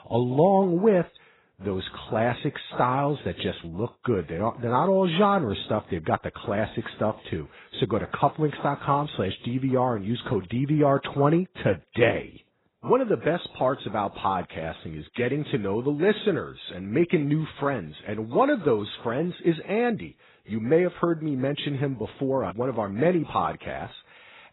along with those classic styles that just look good they're not, they're not all genre stuff they've got the classic stuff too so go to cufflinks.com dvr and use code dvr20 today one of the best parts about podcasting is getting to know the listeners and making new friends. And one of those friends is Andy. You may have heard me mention him before on one of our many podcasts.